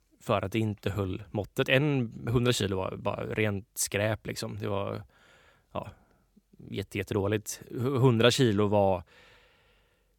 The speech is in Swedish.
För att det inte höll måttet. 100 kilo var bara rent skräp. Liksom. Det var ja, jätte, jätte dåligt 100 kilo var,